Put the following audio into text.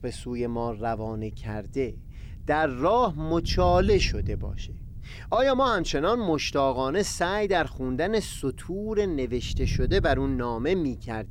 به سوی ما روانه کرده در راه مچاله شده باشه آیا ما همچنان مشتاقانه سعی در خوندن سطور نوشته شده بر اون نامه می